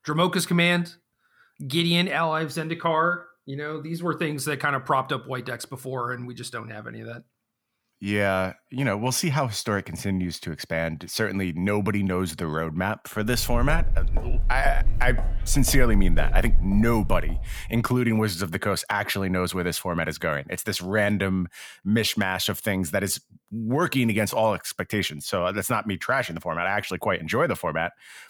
Dromoka's command gideon allies zendikar you know these were things that kind of propped up white decks before and we just don't have any of that yeah you know we'll see how historic continues to expand certainly nobody knows the roadmap for this format i i sincerely mean that i think nobody including wizards of the coast actually knows where this format is going it's this random mishmash of things that is working against all expectations so that's not me trashing the format i actually quite enjoy the format